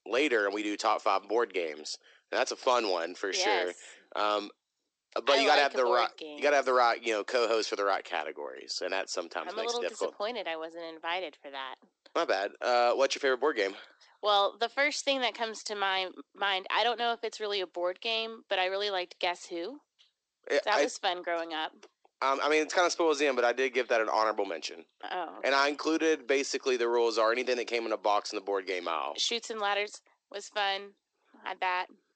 later and we do top 5 board games. That's a fun one for yes. sure, um, but I you gotta like have the right, game. you gotta have the right you know co-host for the right categories, and that sometimes I'm makes a little it difficult. I'm disappointed I wasn't invited for that. My bad. Uh, what's your favorite board game? Well, the first thing that comes to my mind, I don't know if it's really a board game, but I really liked Guess Who. That I, was fun growing up. Um, I mean, it's kind of spoiled in, but I did give that an honorable mention. Oh, and I included basically the rules are anything that came in a box in the board game aisle. Shoots and Ladders was fun. I bet.